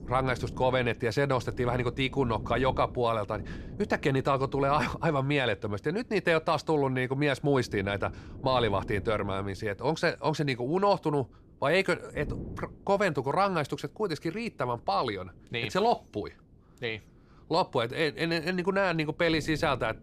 rangaistus kovennettiin ja se nostettiin vähän niin kuin tikun joka puolelta, niin yhtäkkiä niitä alkoi tulla aivan mielettömästi. Ja nyt niitä ei ole taas tullut niin mies muistiin näitä maalivahtiin törmäämisiä, että onko se, niin unohtunut vai eikö, et koventu, rangaistukset kuitenkin riittävän paljon, niin. että se loppui. Niin. Loppu, en, en, en, en niin näe niin peli sisältä,